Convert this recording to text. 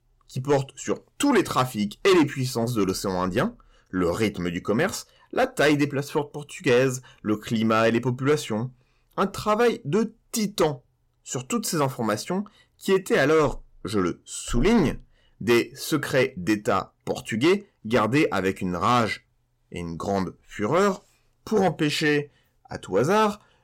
qui porte sur tous les trafics et les puissances de l'océan Indien, le rythme du commerce, la taille des places fortes portugaises, le climat et les populations, un travail de titan sur toutes ces informations qui étaient alors, je le souligne, des secrets d'État portugais gardés avec une rage et une grande fureur, pour empêcher, à tout hasard,